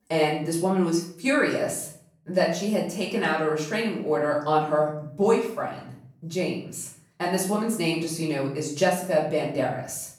And this woman was furious that she had taken out a restraining order on her boyfriend, James. And this woman's name, just so you know, is Jessica Banderas.